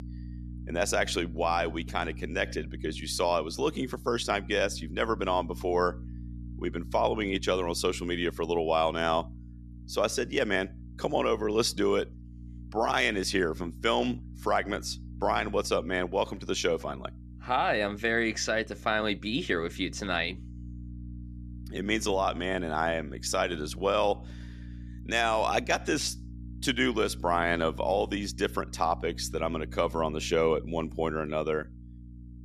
and that's actually why we kind of connected because you saw I was looking for first time guests you've never been on before we've been following each other on social media for a little while now so I said yeah man come on over let's do it Brian is here from film fragments Brian what's up man welcome to the show finally Hi, I'm very excited to finally be here with you tonight. It means a lot, man, and I am excited as well. Now, I got this to do list, Brian, of all these different topics that I'm going to cover on the show at one point or another.